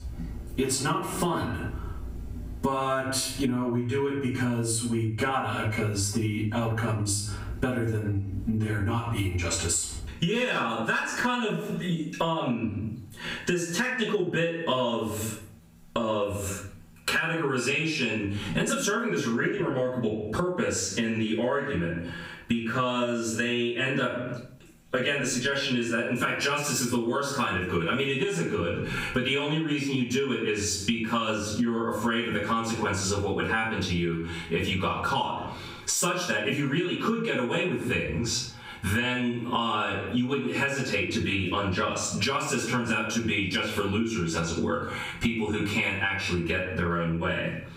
It's not fun, but you know we do it because we gotta because the outcomes. Better than there not being justice. Yeah, that's kind of um, this technical bit of of categorization ends up serving this really remarkable purpose in the argument because they end up again. The suggestion is that in fact justice is the worst kind of good. I mean, it is a good, but the only reason you do it is because you're afraid of the consequences of what would happen to you if you got caught. Such that if you really could get away with things, then uh, you wouldn't hesitate to be unjust. Justice turns out to be just for losers, as it were, people who can't actually get their own way.